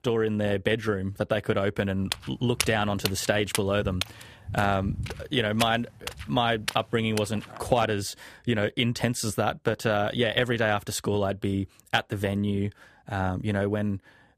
door in their bedroom that they could open and look down onto the stage below them. Um, you know, my, my upbringing wasn't quite as, you know, intense as that. But uh, yeah, every day after school, I'd be at the venue, um, you know, when